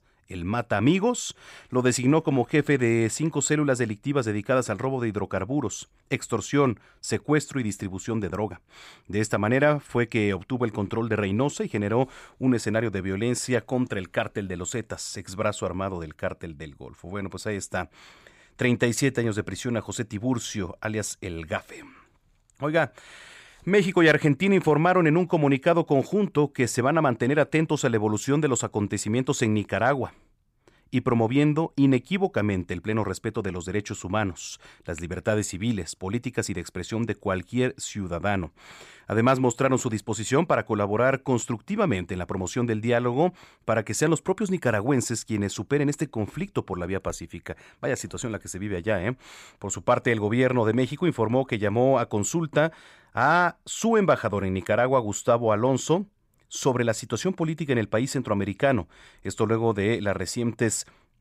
El mata amigos lo designó como jefe de cinco células delictivas dedicadas al robo de hidrocarburos, extorsión, secuestro y distribución de droga. De esta manera fue que obtuvo el control de Reynosa y generó un escenario de violencia contra el cártel de los Zetas, ex brazo armado del cártel del Golfo. Bueno, pues ahí está, 37 años de prisión a José Tiburcio, alias El Gafe. Oiga. México y Argentina informaron en un comunicado conjunto que se van a mantener atentos a la evolución de los acontecimientos en Nicaragua y promoviendo inequívocamente el pleno respeto de los derechos humanos, las libertades civiles, políticas y de expresión de cualquier ciudadano. Además mostraron su disposición para colaborar constructivamente en la promoción del diálogo para que sean los propios nicaragüenses quienes superen este conflicto por la vía pacífica. Vaya situación la que se vive allá, ¿eh? Por su parte, el gobierno de México informó que llamó a consulta a su embajador en Nicaragua, Gustavo Alonso, sobre la situación política en el país centroamericano, esto luego de las recientes